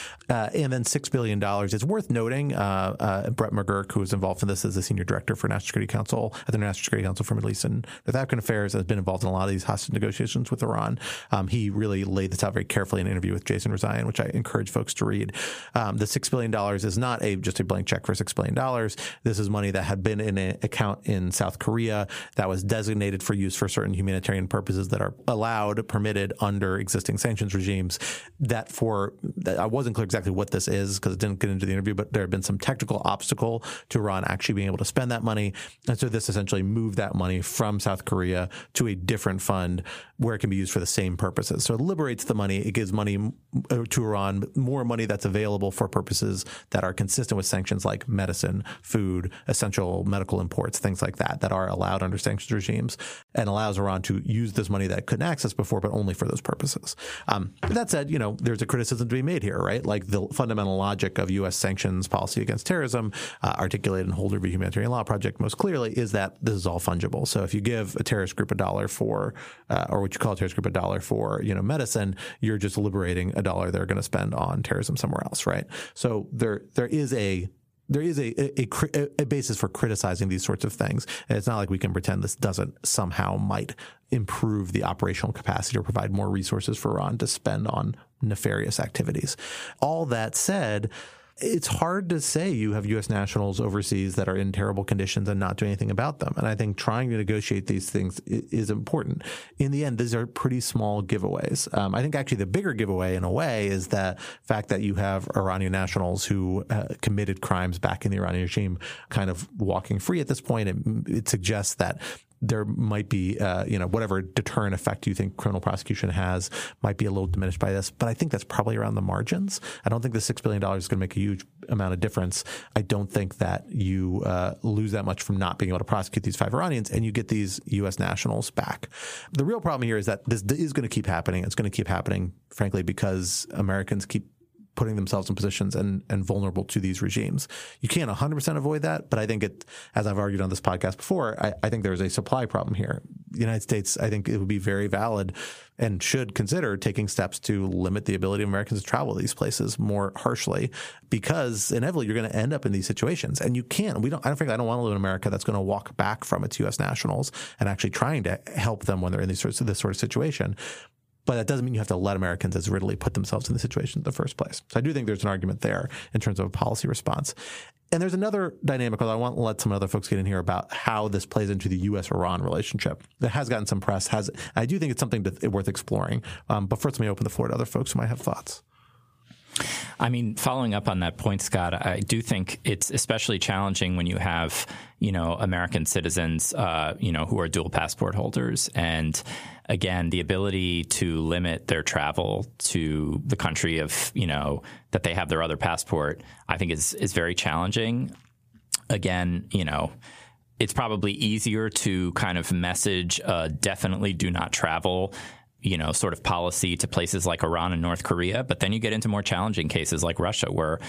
and then $6 billion, it's worth noting, uh, uh, Brett McGurk who was involved in this as a senior director for National Security Council – at the National Security Council for Middle East and African Affairs has been involved in a lot of these hostage negotiations with Iran. Um, he really laid this out very carefully in an interview with Jason Rezaian, which I encourage folks to read. Um, the $6 billion is not a just a blank check for $6 billion. This is money that had been in an account in South Korea that was dead Designated for use for certain humanitarian purposes that are allowed, permitted under existing sanctions regimes. That for I wasn't clear exactly what this is because it didn't get into the interview, but there had been some technical obstacle to Iran actually being able to spend that money. And so this essentially moved that money from South Korea to a different fund where it can be used for the same purposes. So it liberates the money, it gives money. To Iran, more money that's available for purposes that are consistent with sanctions, like medicine, food, essential medical imports, things like that, that are allowed under sanctions regimes, and allows Iran to use this money that it couldn't access before, but only for those purposes. Um, that said, you know there's a criticism to be made here, right? Like the fundamental logic of U.S. sanctions policy against terrorism, uh, articulated in Holder v. Humanitarian Law Project, most clearly is that this is all fungible. So if you give a terrorist group a dollar for, uh, or what you call a terrorist group a dollar for, you know medicine, you're just liberating a dollar they're going to spend on terrorism somewhere else right so there there is a there is a a, a, a basis for criticizing these sorts of things and it's not like we can pretend this doesn't somehow might improve the operational capacity or provide more resources for Iran to spend on nefarious activities all that said it's hard to say you have u.s. nationals overseas that are in terrible conditions and not doing anything about them. and i think trying to negotiate these things is important. in the end, these are pretty small giveaways. Um, i think actually the bigger giveaway in a way is the fact that you have iranian nationals who uh, committed crimes back in the iranian regime kind of walking free at this point. And it suggests that. There might be, uh, you know, whatever deterrent effect you think criminal prosecution has might be a little diminished by this, but I think that's probably around the margins. I don't think the $6 billion is going to make a huge amount of difference. I don't think that you uh, lose that much from not being able to prosecute these five Iranians and you get these US nationals back. The real problem here is that this, this is going to keep happening. It's going to keep happening, frankly, because Americans keep. Putting themselves in positions and, and vulnerable to these regimes, you can't one hundred percent avoid that. But I think it, as I've argued on this podcast before, I, I think there is a supply problem here. The United States, I think, it would be very valid and should consider taking steps to limit the ability of Americans to travel to these places more harshly, because inevitably you're going to end up in these situations, and you can't. We don't. I don't think I don't want to live in America that's going to walk back from its U.S. nationals and actually trying to help them when they're in these sorts of this sort of situation. But that doesn't mean you have to let Americans as readily put themselves in the situation in the first place. So I do think there's an argument there in terms of a policy response, and there's another dynamic. Although I want to let some other folks get in here about how this plays into the U.S.-Iran relationship. that has gotten some press. Has, I do think it's something to, worth exploring. Um, but first, let me open the floor to other folks who might have thoughts. I mean, following up on that point, Scott, I do think it's especially challenging when you have you know American citizens, uh, you know, who are dual passport holders and again the ability to limit their travel to the country of you know that they have their other passport i think is, is very challenging again you know it's probably easier to kind of message a uh, definitely do not travel you know sort of policy to places like iran and north korea but then you get into more challenging cases like russia where